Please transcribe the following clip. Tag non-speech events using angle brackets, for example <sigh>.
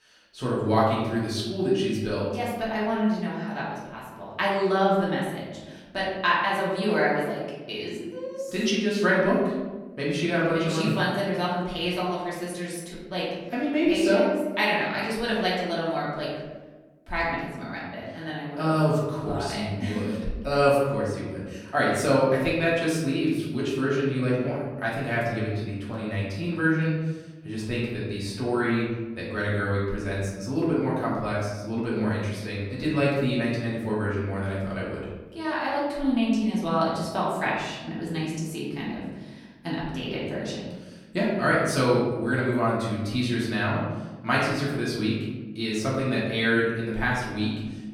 sort of walking through the school that she's built. Yes, but I wanted to know how that was possible. I love the message, but I, as a viewer, I was like, "Is this?" Didn't she just write a book? Maybe she got a and bunch maybe of money. She funds it herself and pays all of her sisters to like. I mean, maybe paychecks? so. I don't know. I just would have liked a little more like. Pragmatism around it. And then I would. Of course you would. <laughs> of course you would. All right. So I think that just leaves. Which version do you like more? I think I have to give it to the 2019 version. I just think that the story that Greta Gerwig presents is a little bit more complex. It's a little bit more interesting. I did like the 1994 version more than I thought I would. Yeah. I like 2019 as well. It just felt fresh and it was nice to see kind of an updated version. Yeah. All right. So we're going to move on to teasers now. My teaser for this week is something that aired in the past week.